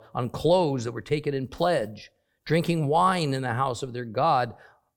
on clothes that were taken in pledge drinking wine in the house of their god